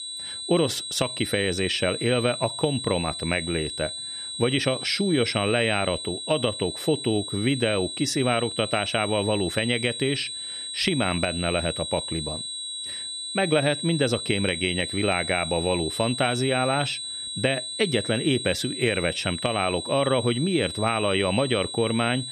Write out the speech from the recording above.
Orosz szakkifejezéssel élve a kompromát megléte, vagyis a súlyosan lejárató adatok, fotók, videók kiszivárogtatásával való fenyegetés simán benne lehet a pakliban. Meg lehet mindez a kémregények világába való fantáziálás, de egyetlen épeszű érvet sem találok arra, hogy miért vállalja a magyar kormány